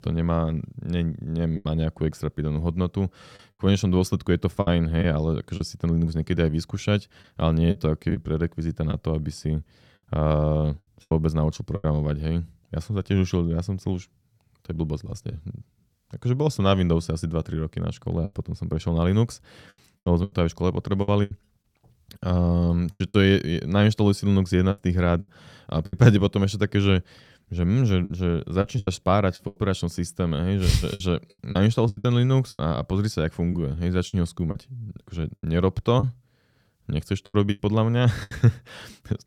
to nemá, ne, nemá nejakú extra pridanú hodnotu. V konečnom dôsledku je to fajn, hej, ale akože si ten Linux niekedy aj vyskúšať, ale nie je to aký prerekvizita na to, aby si uh, sa vôbec naučil programovať, hej. Ja som sa tiež ušiel, ja som chcel už, to je blbosť vlastne. Akože bol som na Windows asi 2-3 roky na škole a potom som prešiel na Linux, lebo sme to aj v škole potrebovali. Um, čiže to je, je si Linux jedna z tých rád. A prípade potom ešte také, že, že, že, že začni sa spárať v operačnom systéme. Hej? Že, že, že si ten Linux a, a pozri sa, jak funguje. Začni ho skúmať. Takže nerob to. Nechceš to robiť, podľa mňa.